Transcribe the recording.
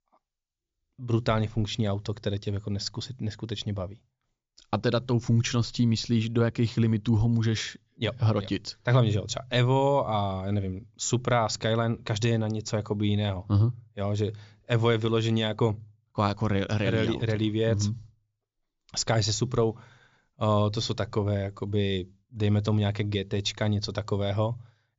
brutálně funkční auto, které tě jako neskutečně baví. A teda tou funkčností myslíš, do jakých limitů ho můžeš hrotit? Jo, jo. tak hlavně, že třeba Evo a já nevím Supra a Skyline, každý je na něco jiného. Uh-huh. Jo, že Evo je vyloženě jako co jako re, re, věc, věc. – s Sky se suprou o, to jsou takové jakoby dejme tomu nějaké GTčka, něco takového